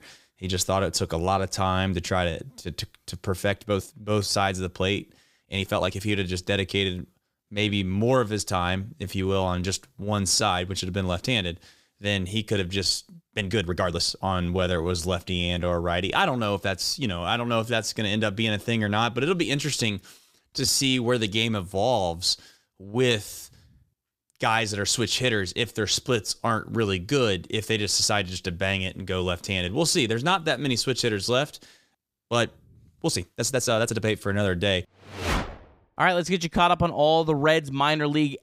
He just thought it took a lot of time to try to to, to to perfect both both sides of the plate, and he felt like if he'd have just dedicated maybe more of his time, if you will, on just one side, which would have been left-handed, then he could have just been good regardless on whether it was lefty and or righty. I don't know if that's you know I don't know if that's going to end up being a thing or not, but it'll be interesting to see where the game evolves with. Guys that are switch hitters if their splits aren't really good, if they just decide just to bang it and go left-handed. We'll see. There's not that many switch hitters left, but we'll see. That's that's uh, that's a debate for another day. All right, let's get you caught up on all the Reds minor league